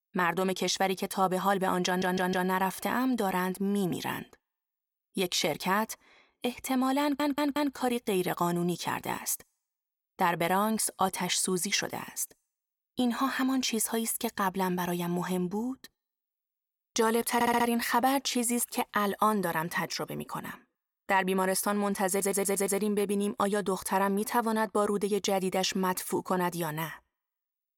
مردم کشوری که تا به حال به آنجا نرفته ام دارند می میرند. یک شرکت احتمالا کاری غیرقانونی کرده است. در برانکس آتش سوزی شده است. اینها همان چیزهایی است که قبلا برایم مهم بود؟ جالبترین خبر چیزی است که الان دارم تجربه می کنم. در بیمارستان منتظریم ببینیم آیا دخترم می تواند با روده جدیدش مدفوع کند یا نه؟